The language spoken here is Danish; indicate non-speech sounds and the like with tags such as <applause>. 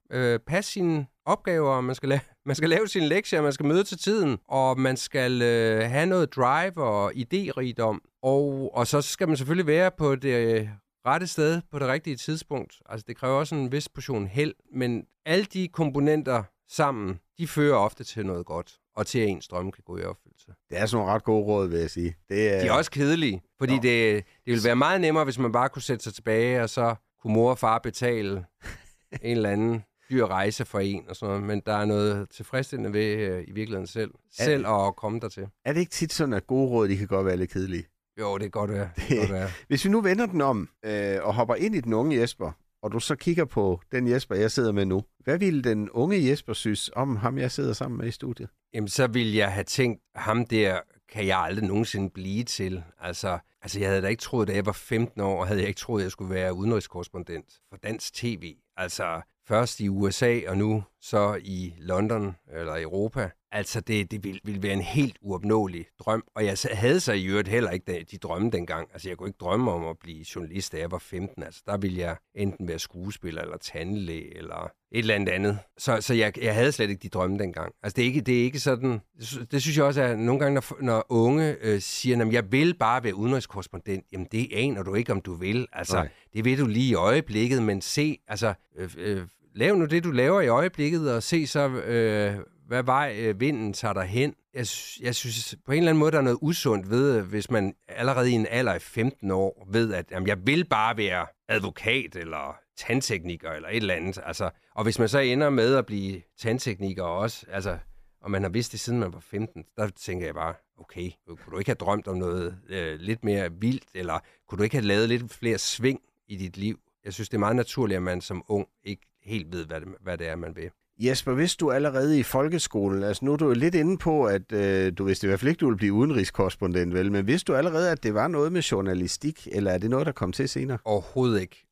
øh, passe sine opgaver, og man skal lave, man skal lave sine lektier, og man skal møde til tiden, og man skal øh, have noget drive og idérigdom, og, og så skal man selvfølgelig være på det... Øh, rette sted på det rigtige tidspunkt. Altså, det kræver også en vis portion held, men alle de komponenter sammen, de fører ofte til noget godt, og til at ens strøm kan gå i opfyldelse. Det er sådan nogle ret gode råd, vil jeg sige. Det er... De er også kedelige, fordi jo. det, det ville være meget nemmere, hvis man bare kunne sætte sig tilbage, og så kunne mor og far betale en eller anden dyr rejse for en, og sådan noget. men der er noget tilfredsstillende ved i virkeligheden selv, det... selv at komme dertil. Er det ikke tit sådan, at gode råd de kan godt være lidt kedelige? Jo, det kan godt være. Det er. Det er <laughs> Hvis vi nu vender den om øh, og hopper ind i den unge Jesper, og du så kigger på den Jesper, jeg sidder med nu, hvad ville den unge Jesper synes om ham, jeg sidder sammen med i studiet? Jamen, så ville jeg have tænkt, ham der kan jeg aldrig nogensinde blive til. Altså, altså, jeg havde da ikke troet, da jeg var 15 år, havde jeg ikke troet, at jeg skulle være udenrigskorrespondent for dansk tv. Altså, først i USA og nu så i London eller Europa. Altså, det, det ville, ville være en helt uopnåelig drøm. Og jeg havde så i øvrigt heller ikke de drømme dengang. Altså, jeg kunne ikke drømme om at blive journalist, da jeg var 15. Altså, der ville jeg enten være skuespiller, eller tandlæge, eller et eller andet andet. Så, så jeg, jeg havde slet ikke de drømme dengang. Altså, det er, ikke, det er ikke sådan... Det synes jeg også at nogle gange, når, når unge øh, siger, at jeg vil bare være udenrigskorrespondent, jamen, det aner du ikke, om du vil. Altså, okay. det ved du lige i øjeblikket, men se... Altså, øh, øh, lav nu det, du laver i øjeblikket, og se så... Øh, hvad vej vinden tager dig hen? Jeg, jeg synes på en eller anden måde, der er noget usundt ved, hvis man allerede i en alder af 15 år ved, at jamen, jeg vil bare være advokat eller tandtekniker eller et eller andet. Altså, og hvis man så ender med at blive tandtekniker også, altså og man har vidst det, siden man var 15, der tænker jeg bare, okay, kunne du ikke have drømt om noget øh, lidt mere vildt? Eller kunne du ikke have lavet lidt flere sving i dit liv? Jeg synes, det er meget naturligt, at man som ung ikke helt ved, hvad det er, man vil. Jesper, hvis du allerede i folkeskolen, altså nu er du jo lidt inde på, at øh, du vidste i hvert fald ikke, du ville blive udenrigskorrespondent, vel? men vidste du allerede, at det var noget med journalistik, eller er det noget, der kom til senere? Overhovedet ikke.